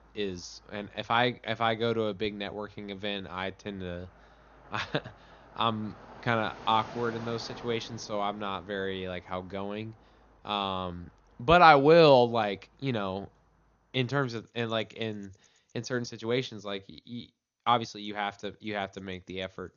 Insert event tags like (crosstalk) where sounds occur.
is and if i if i go to a big networking event i tend to (laughs) i'm kind of awkward in those situations so i'm not very like how going um but i will like you know in terms of and like in in certain situations like you, obviously you have to you have to make the effort